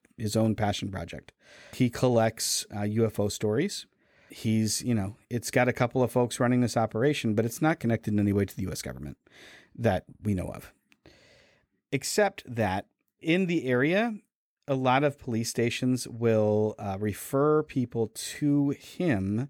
his own passion project. He collects uh, UFO stories. He's, you know, it's got a couple of folks running this operation, but it's not connected in any way to the U.S. government that we know of, except that in the area a lot of police stations will uh, refer people to him